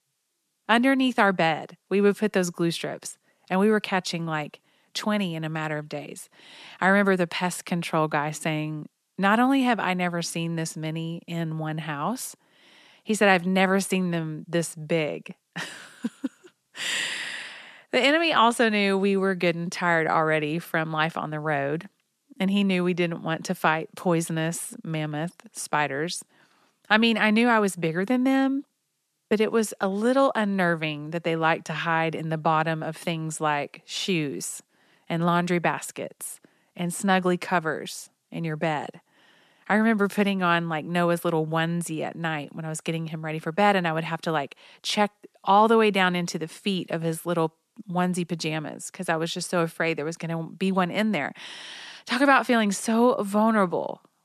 Underneath our bed, we would put those glue strips and we were catching like 20 in a matter of days. I remember the pest control guy saying, "Not only have I never seen this many in one house. He said I've never seen them this big." the enemy also knew we were good and tired already from life on the road and he knew we didn't want to fight poisonous mammoth spiders. I mean, I knew I was bigger than them, but it was a little unnerving that they liked to hide in the bottom of things like shoes and laundry baskets and snuggly covers in your bed. I remember putting on like Noah's little onesie at night when I was getting him ready for bed and I would have to like check all the way down into the feet of his little onesie pajamas cuz I was just so afraid there was going to be one in there talk about feeling so vulnerable